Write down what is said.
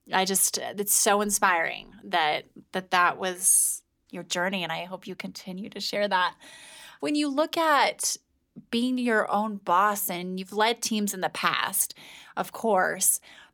i just it's so inspiring that that that was your journey and i hope you continue to share that when you look at being your own boss and you've led teams in the past of course